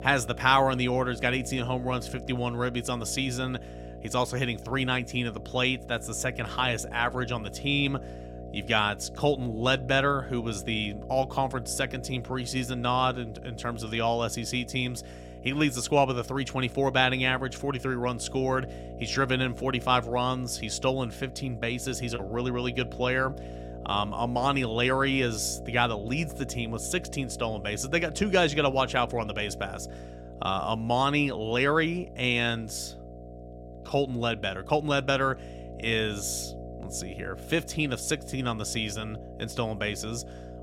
has the power in the order. He's got 18 home runs, 51 rebuts on the season. He's also hitting 319 at the plate. That's the second highest average on the team. You've got Colton Ledbetter, who was the all conference second team preseason nod in, in terms of the all SEC teams. He leads the squad with a 324 batting average, 43 runs scored. He's driven in 45 runs. He's stolen 15 bases. He's a really, really good player. Um, Amani Larry is the guy that leads the team with 16 stolen bases. They got two guys you got to watch out for on the base pass uh, Amani Larry and Colton Ledbetter. Colton Ledbetter is. Let's see here. 15 of 16 on the season in stolen bases.